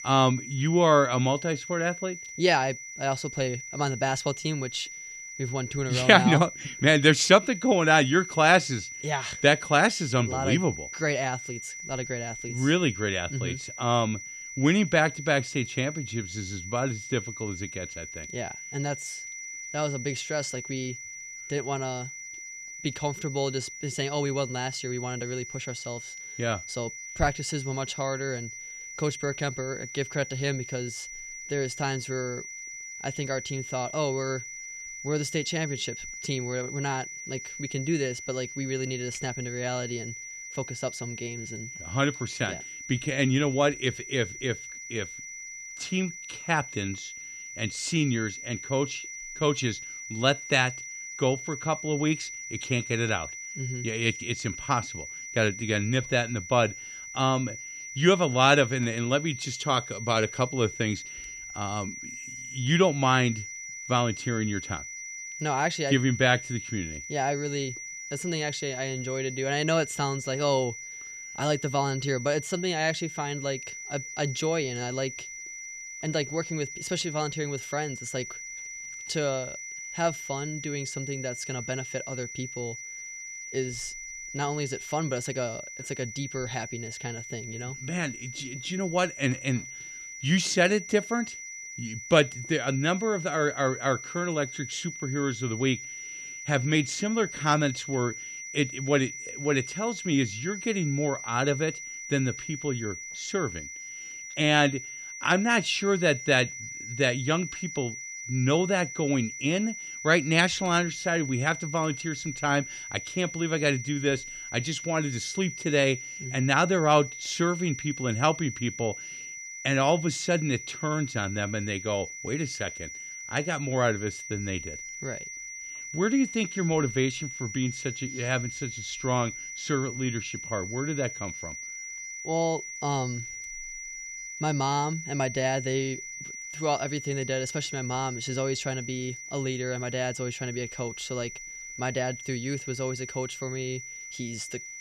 um you are a multi-sport athlete yeah i i also play i'm on the basketball team which we've won two in a row yeah, now. No. man there's something going on your classes yeah that class is unbelievable great athletes a lot of great athletes really great athletes mm-hmm. um winning back-to-back state championships is about as difficult as it gets i think yeah and that's that was a big stress like we didn't want to be comfortable just saying oh we won last year we wanted to really push ourselves yeah so practices were much harder and coach Burkemper. Kemper give credit to him because there is times where i think our team thought oh we're we're the state championship team we're we're not like we can do this but like we really needed to snap into reality and focus up some games and 100% yeah. because and you know what if if if if team captains and seniors and coach coaches let that Go for a couple of weeks; it can't get it out. Mm-hmm. Yeah, it, it's impossible. Got to got to nip that in the bud. Um, you have a lot of, and, and let me just talk about a couple of things. Um, you don't mind volunteering your time? No, actually, giving I, back to the community. Yeah, I really that's something actually I enjoy to do, and I know it sounds like oh, I like to volunteer, but it's something I actually find like a, a joy in. And I like and like working with, especially volunteering with friends. It's like to. Have fun doing something that's going to benefit other people. Is not only is it fun, but it's like a it's like a deeper happiness kind of thing, you know. Man, do you know what? And and you said it different, but there a number of our, our our current electric superheroes of the week have made similar comments. Where it what it what it tells me is you're getting more out of it than the people you're serving, and I'm not sure that that that young people know that going in right national honor society we have to volunteer some time i can't believe i got to do this i just wanted to sleep today mm-hmm. and now they're out serving people and helping people and all of a sudden it turns on them and they go wait a second i got more out of this than they did right where do you think your motivation for being such a having such a strong servant leadership heart where did that come from well um my mom and my dad they throughout everything they did, especially my mom, she's always trying to be a leader and my dad's always trying to be a coach. So like my dad through youth was always a coach for me. He's the